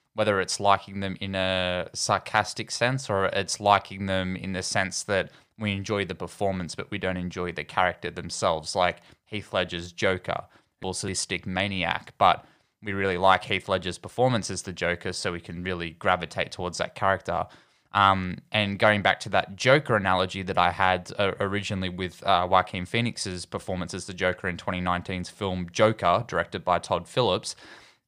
whether it's liking them in a sarcastic sense or it's liking them in the sense that we enjoy the performance, but we don't enjoy the character themselves, like Heath Ledger's Joker, or narcissistic maniac, but we really like heath ledger's performance as the joker so we can really gravitate towards that character um, and going back to that joker analogy that i had uh, originally with uh, joaquin phoenix's performance as the joker in 2019's film joker directed by todd phillips